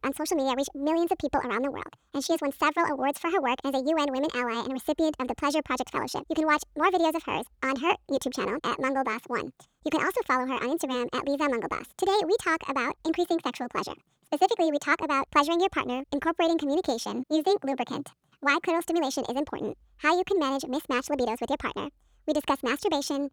on social media reach millions of people around the world. And she has won several awards for her work as a UN Women Ally and a recipient of the Pleasure Project Fellowship. You can watch more videos of hers on her YouTube channel at Mangaldas1. You can also follow her on Instagram at Lisa Mangaldas. Today, we talk about increasing sexual pleasure. Specifically, we talk about pleasuring your partner, incorporating communication, using lubricant, why clitoral stimulation is important. How you can manage mismatched libidos with your partner. We discuss masturbation,